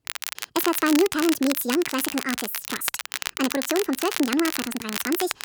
SWR-2 New Talent Meets Young Classical Artists Trust eine Produktion vom 12. Januar 2023